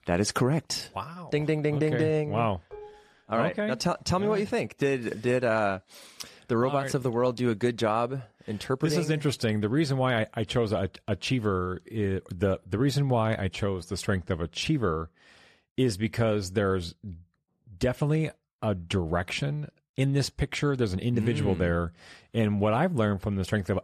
That is correct. Wow! Ding, ding, ding, okay. ding, ding! Wow! All right. Okay. Now, tell, tell me what you think. Did did uh, the robots right. of the world do a good job interpreting? This is interesting. The reason why I, I chose a, a Achiever is the the reason why I chose the strength of Achiever is because there's definitely a direction. In this picture, there's an individual mm. there, and what I've learned from the strength of,